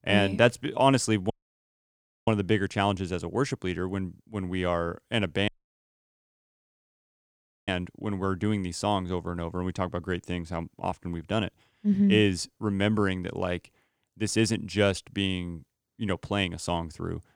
and right. that's be, honestly one of the bigger challenges as a worship leader when when we are in a band when we're doing these songs over and over and we talk about great things how often we've done it mm-hmm. is remembering that like this isn't just being you know playing a song through